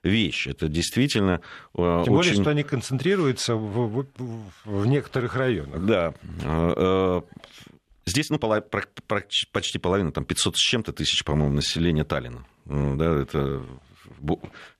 вещи. Это действительно. Тем очень... более, что они концентрируются в, в, в некоторых районах. Да. Здесь, ну, почти половина там 500 с чем-то тысяч по моему населения Талина. Да, это